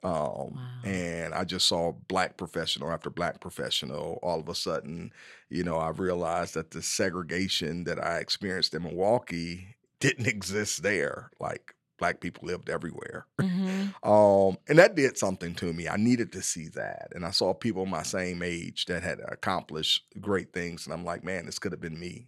um wow. and I just saw black professional after black professional all of a sudden you know I realized that the segregation that I experienced in Milwaukee didn't exist there like black people lived everywhere mm-hmm. um, and that did something to me i needed to see that and i saw people my same age that had accomplished great things and i'm like man this could have been me